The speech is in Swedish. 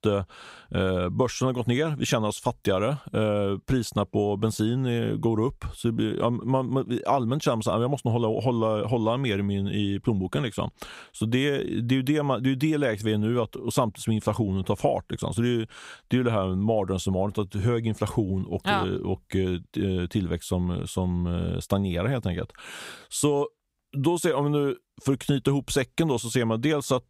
eh, börsen har gått ner, vi känner oss fattigare, eh, priserna på bensin eh, går upp. Så det blir, ja, man, man, allmänt känner man att jag måste hålla, hålla, hålla, hålla mer i, min, i liksom. så det, det, är ju det, man, det är det läget vi är nu nu samtidigt som inflationen tar fart. Liksom. Så Det är det, är det här mardrömshumanet, att hög inflation och, ja. och tillväxt som, som stagnerar, helt enkelt. Så då ser, om vi nu för nu knyta ihop säcken, då, så ser man dels